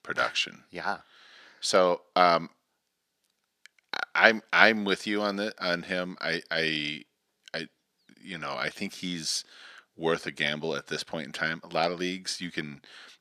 production. Yeah. So, um, I'm, I'm with you on the, on him. I, I, I, you know, I think he's worth a gamble at this point in time. A lot of leagues, you can,